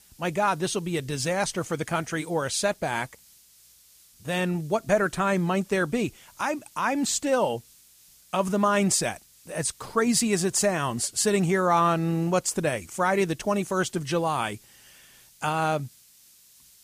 "My God, this will be a disaster for the country or a setback," then what better time might there be? I'm I'm still. Of the mindset, as crazy as it sounds, sitting here on what's today, Friday, the 21st of July, uh,